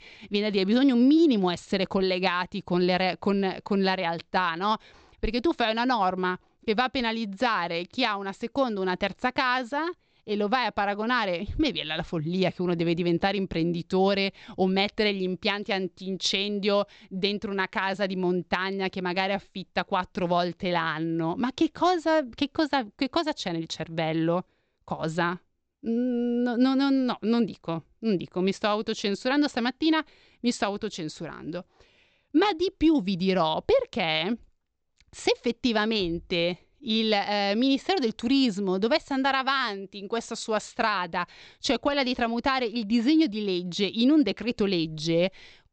viene a dire bisogna un minimo essere collegati con, le re, con, con la realtà, no? Perché tu fai una norma. Che va a penalizzare chi ha una seconda o una terza casa e lo vai a paragonare mi viene la follia che uno deve diventare imprenditore o mettere gli impianti antincendio dentro una casa di montagna che magari affitta quattro volte l'anno ma che cosa, che cosa, che cosa c'è nel cervello? cosa? No, no, no, no, non dico non dico, mi sto autocensurando stamattina mi sto autocensurando ma di più vi dirò perché se effettivamente il eh, Ministero del Turismo dovesse andare avanti in questa sua strada, cioè quella di tramutare il disegno di legge in un decreto legge,